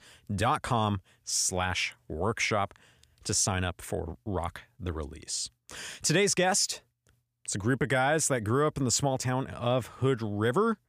to sign up for Rock the Release. Today's guest it's a group of guys that grew up in the small town of hood river